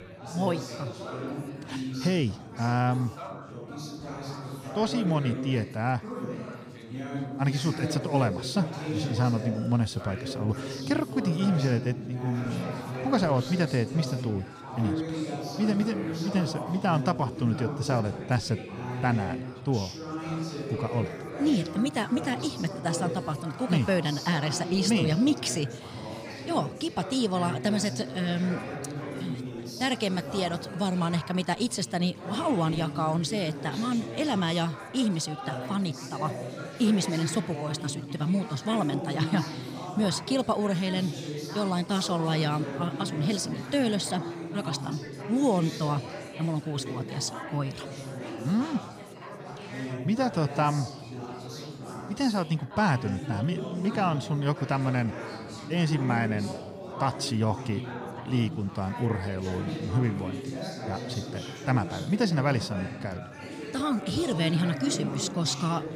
Moikka. Hei, äm, tosi moni tietää, ainakin sut, että sä oot olemassa. Ja sä, sä oot niinku monessa paikassa ollut. Kerro kuitenkin ihmisille, että et, niinku, kuka sä oot, mitä teet, mistä tuut ja niin edespäin. Miten, miten, miten sä, mitä on tapahtunut, jotta sä olet tässä tänään tuo, kuka olet? Niin, että mitä, mitä ihmettä tässä on tapahtunut, kuka niin. pöydän ääressä istuu niin. ja miksi. Joo, Kipa Tiivola. tämmöiset ähm, tärkeimmät tiedot varmaan ehkä mitä itsestäni haluan jakaa on se, että mä elämä elämää ja ihmisyyttä fanittava, ihmismielen sopukoista syttyvä muutosvalmentaja ja myös kilpaurheilen jollain tasolla ja asun Helsingin Töölössä, rakastan luontoa ja mulla on kuusi-vuotias koira. Mm. Mitä tota, miten sä oot niinku päätynyt tähän? Mikä on sun joku tämmöinen ensimmäinen tatsi johki liikuntaan, urheiluun, hyvinvointiin ja sitten tämä päivä. Mitä siinä välissä on niin käynyt? Tämä on hirveän ihana kysymys, koska